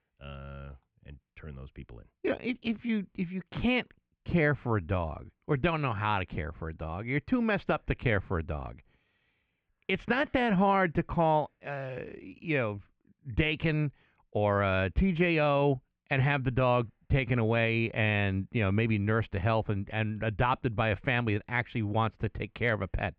uh, and turn those people in. Yeah, you know, if you if you can't care for a dog or don't know how to care for a dog you're too messed up to care for a dog it's not that hard to call uh, you know dakin or a tjo and have the dog taken away and you know maybe nursed to health and and adopted by a family that actually wants to take care of a pet